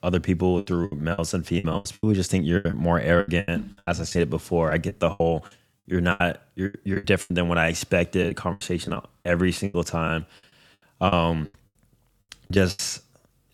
other people through males and females people just think you're more arrogant as i stated before i get the whole you're not you're, you're different than what i expected conversation every single time um just